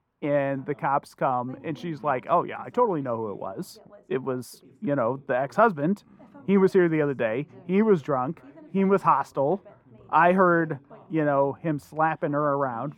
and the cops come and she's like oh yeah i totally know who it was it was you know the ex-husband he was here the other day he was drunk he was hostile i heard. You know, him slapping her around